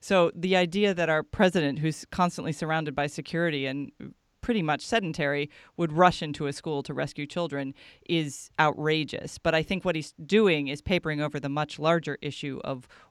So the idea that our president, who's constantly surrounded by security and pretty much sedentary would rush into a school to rescue children is outrageous but i think what he's doing is papering over the much larger issue of